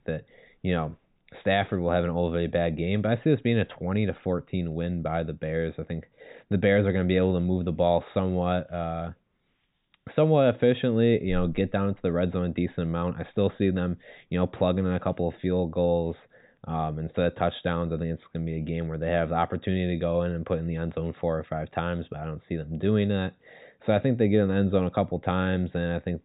that, you know, Stafford will have an overly bad game, but I see this being a twenty to fourteen win by the Bears. I think the Bears are gonna be able to move the ball somewhat uh somewhat efficiently, you know, get down into the red zone a decent amount. I still see them, you know, plugging in a couple of field goals. Um, instead of touchdowns, I think it's going to be a game where they have the opportunity to go in and put in the end zone four or five times, but I don't see them doing that. So I think they get in the end zone a couple times, and I think